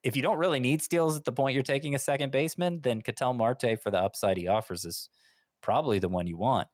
if you don't really need steals at the point you're taking a second baseman, then Catel Marte for the upside he offers is probably the one you want.